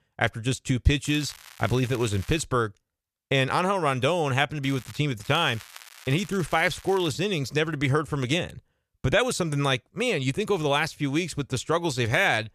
after just two pitches. I believe it was in Pittsburgh. And Angel Rondon happened to be with the team at the time, and he threw five scoreless innings, never to be heard from again. But that was something like, man, you think over the last few weeks with the struggles they've had,